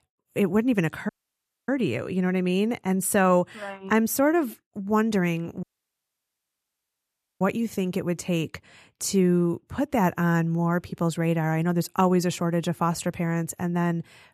it wouldn't even occur to you you know what i mean and so right. i'm sort of wondering what you think it would take to put that on more people's radar i know there's always a shortage of foster parents and then